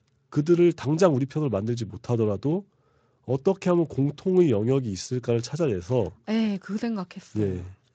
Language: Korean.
그들을 당장 우리 편으로 만들지 못하더라도 어떻게 하면 공통의 영역이 있을까를 찾아내서. 에이, 그 네, 그생각했어